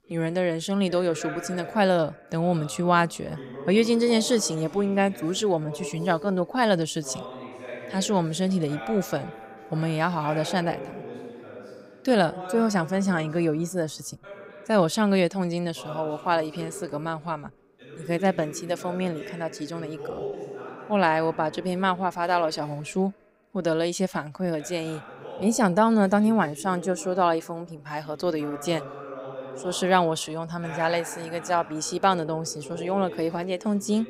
女人的人生里都有数不清的快乐等我们去挖掘，而月经这件事情也不应该阻止我们去寻找更多快乐的事情，它是我们身体的一部分。我们也要好好的善待它。对了，最后想分享一个有意思的事情。在我上个月痛经的时候，我画了一篇四格漫画嘛，你可以在本期的封面里看到其中的一格。后来我把这篇漫画发到了小红书，获得了一些反馈和建议。没想到呢，当天晚上就收到了一封品牌合作的邮件，说是让我使用他们家类似一个叫鼻吸棒的东西，说是用了可以缓解痛经